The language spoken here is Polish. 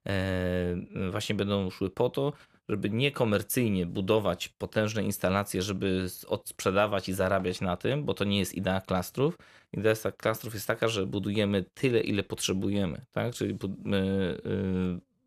właśnie będą szły po to, żeby nie budować potężne instalacje, żeby odsprzedawać i zarabiać na tym, bo to nie jest idea klastrów. Idea klastrów jest taka, że budujemy tyle, ile potrzebujemy. Tak? Czyli